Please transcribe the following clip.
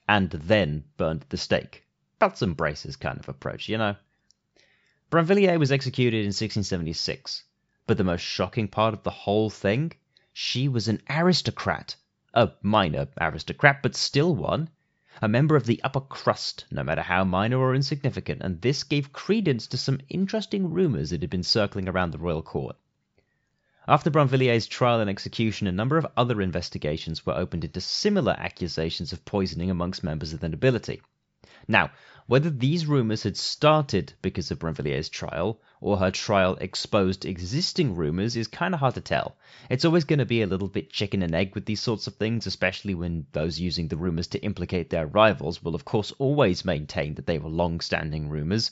and then burned at the stake. That's and braces kind of approach, you know? Branvilliers was executed in 1676. But the most shocking part of the whole thing? She was an aristocrat. A minor aristocrat, but still one. A member of the upper crust, no matter how minor or insignificant, and this gave credence to some interesting rumors that had been circling around the royal court. After Brinvilliers' trial and execution, a number of other investigations were opened into similar accusations of poisoning amongst members of the nobility. Now. Whether these rumours had started because of Brinvilliers' trial, or her trial exposed existing rumours, is kind of hard to tell. It's always going to be a little bit chicken and egg with these sorts of things, especially when those using the rumours to implicate their rivals will, of course, always maintain that they were long standing rumours.